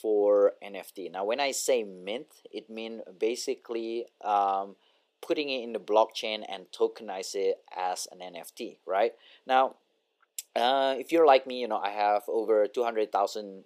NFT now, when I say mint, it means basically um, putting it in the blockchain and tokenize it as an NFT, right? Now, uh, if you're like me, you know I have over two hundred thousand